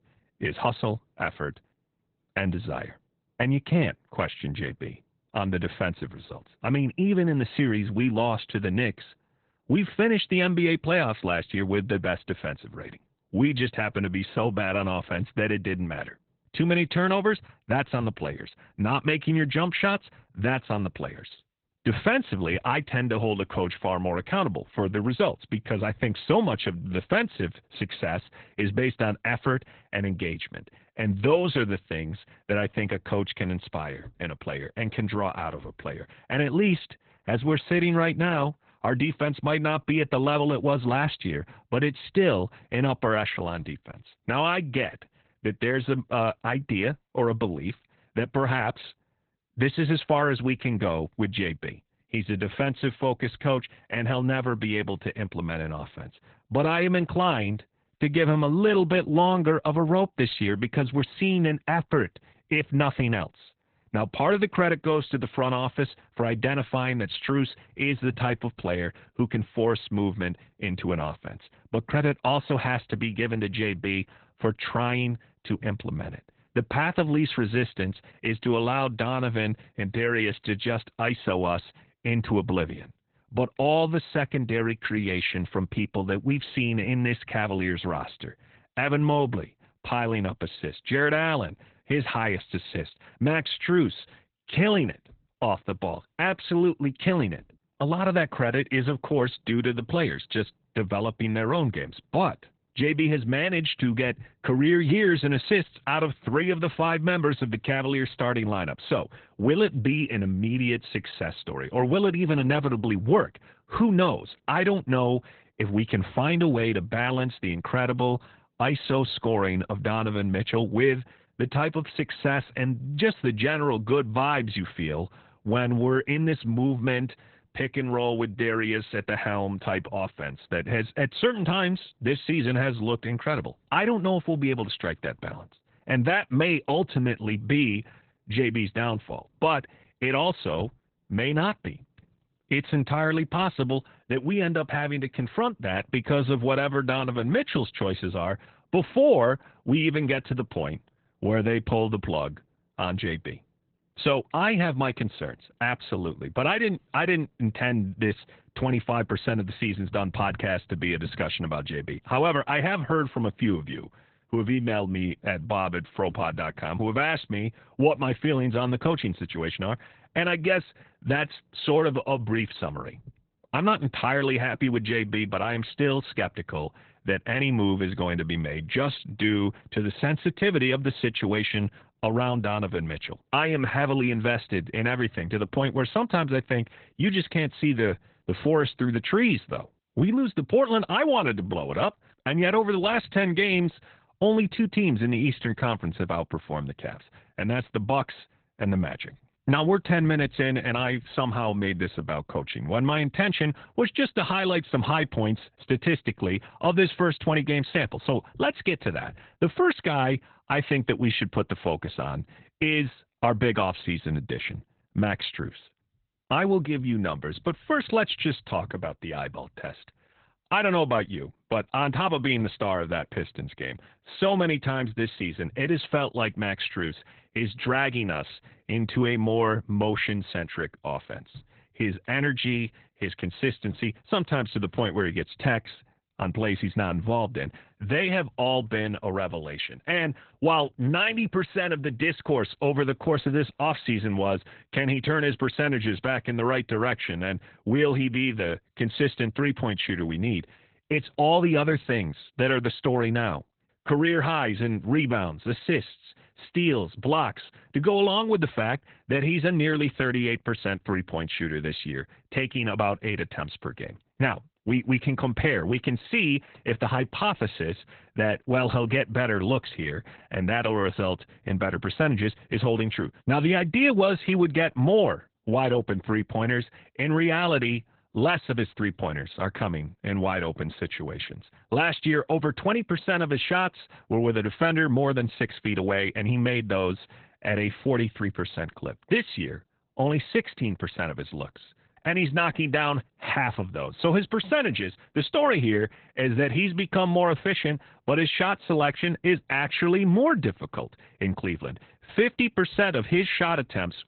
is hustle, effort, and desire. And you can't question JB. On the defensive results. I mean, even in the series we lost to the Knicks, we finished the NBA playoffs last year with the best defensive rating. We just happened to be so bad on offense that it didn't matter. Too many turnovers, that's on the players. Not making your jump shots, that's on the players. Defensively, I tend to hold a coach far more accountable for the results because I think so much of defensive success is based on effort and engagement. And those are the things that I think a coach can inspire in a player and can draw out of a player. And at least as we're sitting right now, our defense might not be at the level it was last year, but it's still an upper echelon defense. Now, I get that there's an idea or a belief that perhaps. This is as far as we can go with JB. He's a defensive focused coach and he'll never be able to implement an offense. But I am inclined to give him a little bit longer of a rope this year because we're seeing an effort, if nothing else. Now, part of the credit goes to the front office for identifying that Struess is the type of player who can force movement into an offense. But credit also has to be given to JB for trying to implement it. The path of least resistance is to allow Donovan and Darius to just ISO us into oblivion. But all the secondary creation from people that we've seen in this Cavaliers roster Evan Mobley piling up assists, Jared Allen, his highest assist, Max Struess killing it off the ball, absolutely killing it. A lot of that credit is, of course, due to the players just developing their own games. But. JB has managed to get career years and assists out of 3 of the 5 members of the Cavalier starting lineup. So, will it be an immediate success story or will it even inevitably work? Who knows. I don't know if we can find a way to balance the incredible iso scoring of Donovan Mitchell with the type of success and just the general good vibes you feel when we're in this movement pick and roll with darius at the helm type offense that has at certain times this season has looked incredible i don't know if we'll be able to strike that balance and that may ultimately be jb's downfall but it also may not be it's entirely possible that we end up having to confront that because of whatever donovan mitchell's choices are before we even get to the point where they pull the plug on jb so I have my concerns, absolutely. But I didn't I didn't intend this twenty-five percent of the season's done podcast to be a discussion about JB. However, I have heard from a few of you who have emailed me at bob at fropod.com, who have asked me what my feelings on the coaching situation are. And I guess that's sort of a brief summary. I'm not entirely happy with JB, but I am still skeptical that any move is going to be made just due to the sensitivity of the situation around donovan mitchell i am heavily invested in everything to the point where sometimes i think you just can't see the, the forest through the trees though we lose to portland i wanted to blow it up and yet over the last 10 games only two teams in the eastern conference have outperformed the cavs and that's the bucks and the magic now we're 10 minutes in, and I somehow made this about coaching when my intention was just to highlight some high points statistically of this first 20 game sample. So let's get to that. The first guy I think that we should put the focus on is our big offseason addition, Max Struess. I will give you numbers, but first, let's just talk about the eyeball test. I don't know about you. But on top of being the star of that Pistons game, so many times this season, it has felt like Max Struess is dragging us into a more motion centric offense. His energy, his consistency, sometimes to the point where he gets texts on plays he's not involved in, they have all been a revelation. And while 90% of the discourse over the course of this offseason was can he turn his percentages back in the right direction and will he be the consistent three point shooter we need? It's all the other things that are the story now career highs and rebounds, assists, steals, blocks to go along with the fact that he's a nearly 38% three point shooter this year, taking about eight attempts per game. Now, we, we can compare. We can see if the hypothesis that, well, he'll get better looks here and that'll result in better percentages is holding true. Now, the idea was he would get more wide open three pointers. In reality, Less of his three pointers are coming in wide open situations. Last year, over 20% of his shots were with a defender more than six feet away, and he made those at a 43% clip. This year, only 16% of his looks and he's knocking down half of those so his percentages the story here is that he's become more efficient but his shot selection is actually more difficult in cleveland 50% of his shot attempts